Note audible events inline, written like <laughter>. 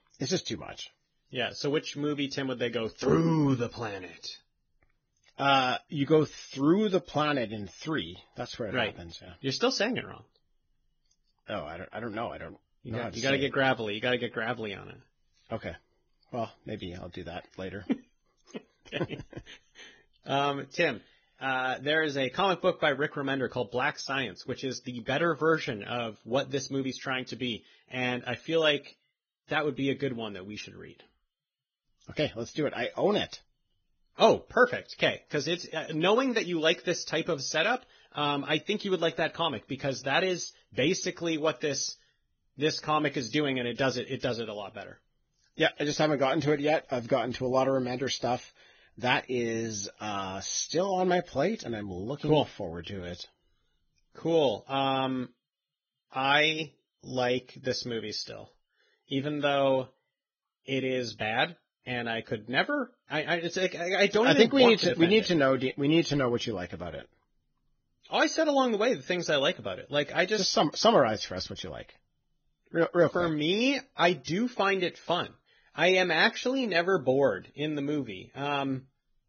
It's just too much. Yeah. So, which movie, Tim? Would they go through, through the planet? Uh, you go through the planet in three. That's where it right. happens. Yeah, you're still saying it wrong. Oh, I don't. I don't know. I don't. You know got how to you say gotta it. get gravelly. You got to get gravelly on it. Okay. Well, maybe I'll do that later. <laughs> okay. <laughs> um, Tim, uh, there is a comic book by Rick Remender called Black Science, which is the better version of what this movie's trying to be, and I feel like that would be a good one that we should read. Okay, let's do it. I own it oh perfect okay because it's uh, knowing that you like this type of setup um i think you would like that comic because that is basically what this this comic is doing and it does it it does it a lot better yeah i just haven't gotten to it yet i've gotten to a lot of reminder stuff that is uh, still on my plate and i'm looking cool. forward to it cool um i like this movie still even though it is bad and I could never i, I it's like, I don't I even think we want need to, to we need it. to know we need to know what you like about it. Oh, I said along the way the things I like about it like I just, just sum- summarize for us what you like real, real for quick. me, I do find it fun. I am actually never bored in the movie um